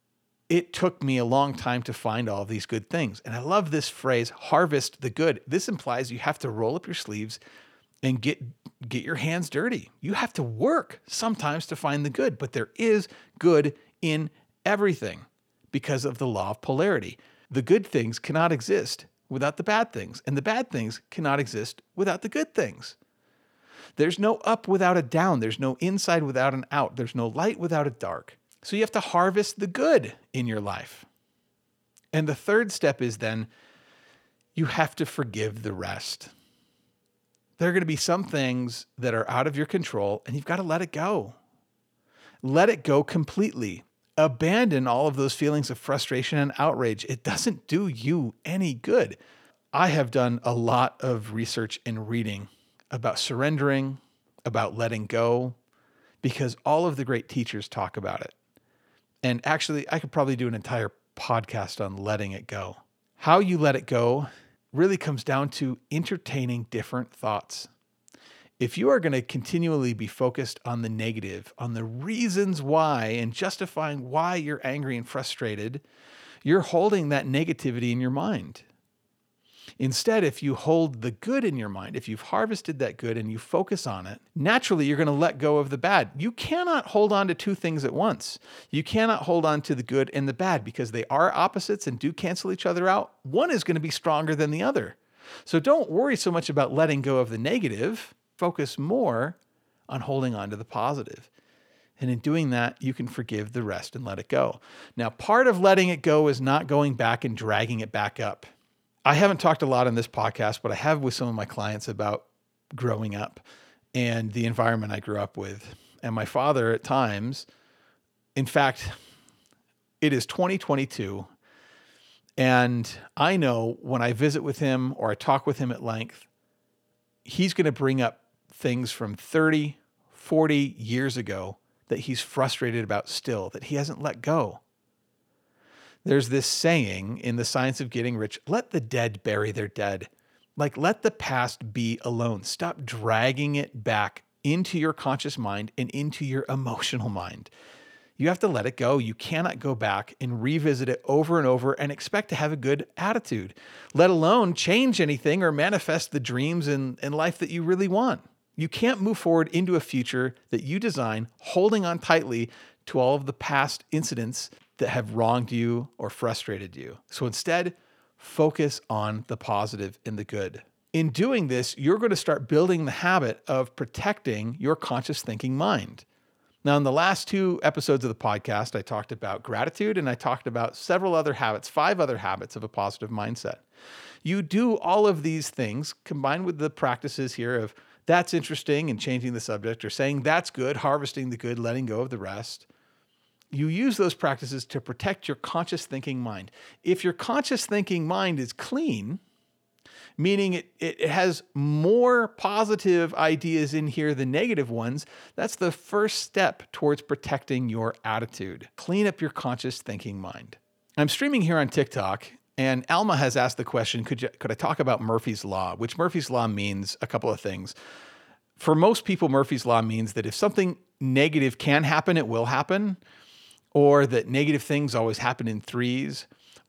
It took me a long time to find all these good things. And I love this phrase, harvest the good. This implies you have to roll up your sleeves and get get your hands dirty. You have to work sometimes to find the good, but there is good in everything because of the law of polarity. The good things cannot exist without the bad things, and the bad things cannot exist without the good things. There's no up without a down, there's no inside without an out, there's no light without a dark. So you have to harvest the good in your life. And the third step is then you have to forgive the rest. There are going to be some things that are out of your control, and you've got to let it go. Let it go completely. Abandon all of those feelings of frustration and outrage. It doesn't do you any good. I have done a lot of research and reading about surrendering, about letting go, because all of the great teachers talk about it. And actually, I could probably do an entire podcast on letting it go. How you let it go. Really comes down to entertaining different thoughts. If you are going to continually be focused on the negative, on the reasons why, and justifying why you're angry and frustrated, you're holding that negativity in your mind. Instead, if you hold the good in your mind, if you've harvested that good and you focus on it, naturally you're going to let go of the bad. You cannot hold on to two things at once. You cannot hold on to the good and the bad because they are opposites and do cancel each other out. One is going to be stronger than the other. So don't worry so much about letting go of the negative. Focus more on holding on to the positive. And in doing that, you can forgive the rest and let it go. Now, part of letting it go is not going back and dragging it back up. I haven't talked a lot in this podcast, but I have with some of my clients about growing up and the environment I grew up with and my father at times. In fact, it is 2022 and I know when I visit with him or I talk with him at length, he's going to bring up things from 30, 40 years ago that he's frustrated about still that he hasn't let go there's this saying in the science of getting rich let the dead bury their dead like let the past be alone stop dragging it back into your conscious mind and into your emotional mind you have to let it go you cannot go back and revisit it over and over and expect to have a good attitude let alone change anything or manifest the dreams and life that you really want you can't move forward into a future that you design holding on tightly to all of the past incidents that have wronged you or frustrated you. So instead, focus on the positive and the good. In doing this, you're gonna start building the habit of protecting your conscious thinking mind. Now, in the last two episodes of the podcast, I talked about gratitude and I talked about several other habits, five other habits of a positive mindset. You do all of these things combined with the practices here of that's interesting and changing the subject or saying that's good, harvesting the good, letting go of the rest. You use those practices to protect your conscious thinking mind. If your conscious thinking mind is clean, meaning it, it has more positive ideas in here than negative ones, that's the first step towards protecting your attitude. Clean up your conscious thinking mind. I'm streaming here on TikTok, and Alma has asked the question Could, you, could I talk about Murphy's Law? Which Murphy's Law means a couple of things. For most people, Murphy's Law means that if something negative can happen, it will happen. Or that negative things always happen in threes,